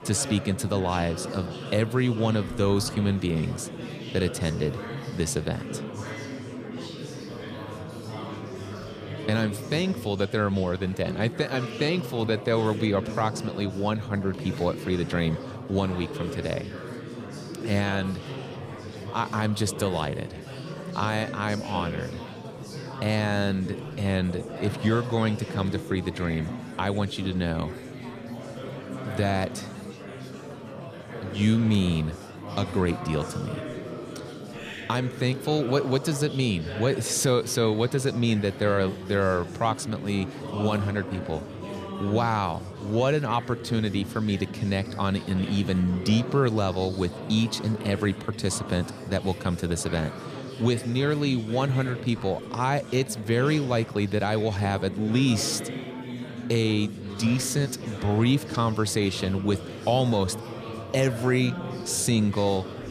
to speak into the lives of every one of those human beings that attended this event. And I'm thankful that there are more than 10. I th- I'm thankful that there will be approximately 100 people at Free the Dream one week from today. And I- I'm just delighted. I- I'm honored. And-, and if you're going to come to Free the Dream, I want you to know that you mean a great deal to me i'm thankful what, what does it mean what so, so what does it mean that there are there are approximately 100 people wow what an opportunity for me to connect on an even deeper level with each and every participant that will come to this event with nearly 100 people i it's very likely that i will have at least a decent brief conversation with almost every single